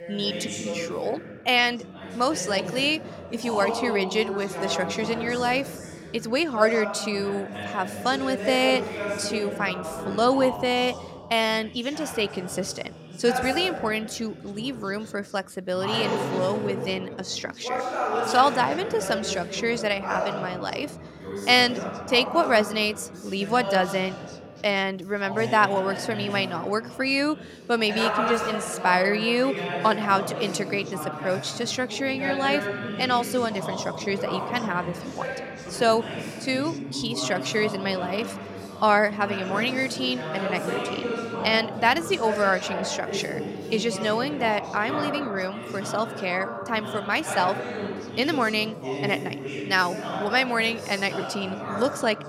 need to control and most likely, if you are too rigid with the structures in your life, it's way harder to have fun with it, to find flow with it, and even to stay consistent. So, it's really important to leave room for flexibility and flow within a structure. So, I'll dive into some structures that I have in my life and take what resonates, leave what doesn't. And remember that what works for me might not work for you, but maybe it can just inspire you on how to integrate this approach to structuring your life and also on different structures that you can have if you want. So, two key structures in my life are having a morning routine and a night routine. And that is the overarching structure, it's just knowing that I'm leaving room for self care time for myself in the morning and at night. Now, what my morning and night routine looks like